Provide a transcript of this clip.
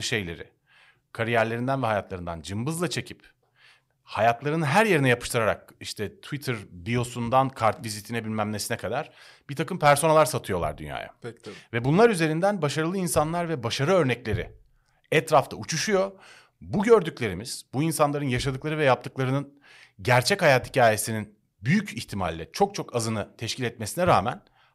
şeyleri kariyerlerinden ve hayatlarından cımbızla çekip, Hayatlarının her yerine yapıştırarak işte Twitter biosundan kart vizitine bilmem nesine kadar bir takım personalar satıyorlar dünyaya. Pek ve bunlar tabii. üzerinden başarılı insanlar ve başarı örnekleri etrafta uçuşuyor. Bu gördüklerimiz, bu insanların yaşadıkları ve yaptıklarının gerçek hayat hikayesinin büyük ihtimalle çok çok azını teşkil etmesine rağmen